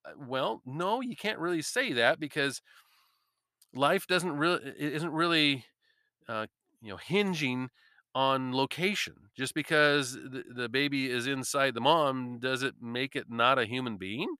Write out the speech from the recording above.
well, no, you can't really say that because life doesn't really isn't really, uh, you know, hinging on location. Just because the baby is inside the mom, does it make it not a human being?